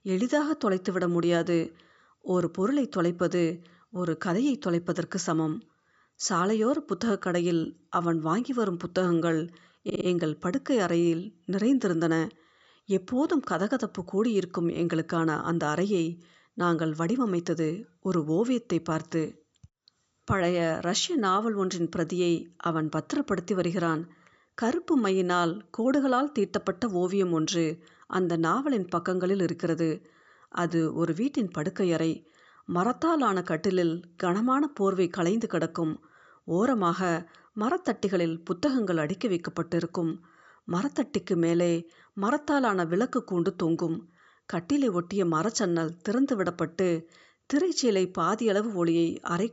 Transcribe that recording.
எளிதாக தொலைத்துவிட முடியாது ஒரு பொருளை தொலைப்பது ஒரு கதையை தொலைப்பதற்கு சமம் சாலையோர புத்தகக் கடையில் அவன் வாங்கி வரும் புத்தகங்கள் எங்கள் படுக்கை அறையில் நிறைந்திருந்தன எப்போதும் கதகதப்பு கூடியிருக்கும் எங்களுக்கான அந்த அறையை நாங்கள் வடிவமைத்தது ஒரு ஓவியத்தை பார்த்து பழைய ரஷ்ய நாவல் ஒன்றின் பிரதியை அவன் பத்திரப்படுத்தி வருகிறான் கருப்பு மையினால் கோடுகளால் தீட்டப்பட்ட ஓவியம் ஒன்று அந்த நாவலின் பக்கங்களில் இருக்கிறது அது ஒரு வீட்டின் படுக்கையறை மரத்தாலான கட்டிலில் கனமான போர்வை களைந்து கிடக்கும் ஓரமாக மரத்தட்டிகளில் புத்தகங்கள் அடுக்கி வைக்கப்பட்டிருக்கும் மரத்தட்டிக்கு மேலே மரத்தாலான விளக்கு கூண்டு தொங்கும் கட்டிலை ஒட்டிய மரச்சன்னல் திறந்துவிடப்பட்டு திரைச்சீலை பாதியளவு ஒளியை